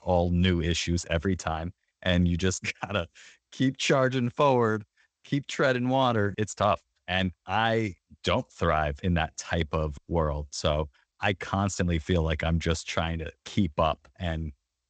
all new issues every time and you just gotta keep charging forward keep treading water it's tough and i don't thrive in that type of world so i constantly feel like i'm just trying to keep up and